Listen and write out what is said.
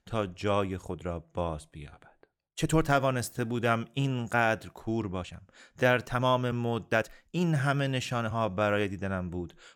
تا جای خود را باز بیابد. چطور توانسته بودم اینقدر کور باشم در تمام مدت این همه نشانه ها برای دیدنم بود